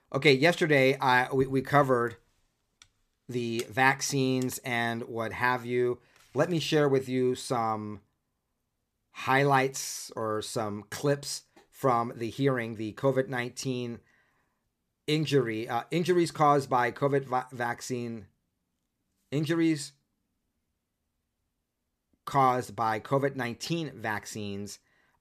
Okay, yesterday I we, we covered. The vaccines and what have you. Let me share with you some highlights or some clips from the hearing, the COVID nineteen injury uh, injuries caused by COVID va- vaccine injuries caused by COVID nineteen vaccines